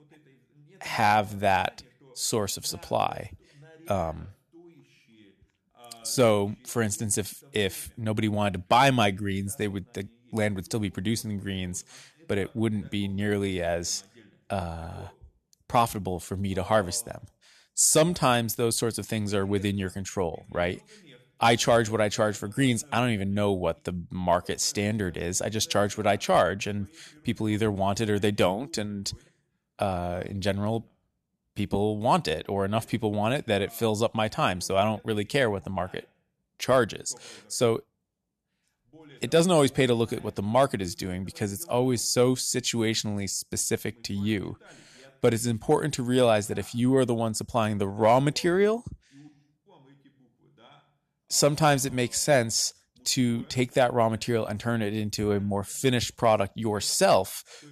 have that source of supply. Um, so, for instance, if, if nobody wanted to buy my greens, they would the land would still be producing greens, but it wouldn't be nearly as uh, profitable for me to harvest them. Sometimes those sorts of things are within your control, right? I charge what I charge for greens. I don't even know what the market standard is. I just charge what I charge, and people either want it or they don't. And uh, in general. People want it, or enough people want it that it fills up my time. So I don't really care what the market charges. So it doesn't always pay to look at what the market is doing because it's always so situationally specific to you. But it's important to realize that if you are the one supplying the raw material, sometimes it makes sense to take that raw material and turn it into a more finished product yourself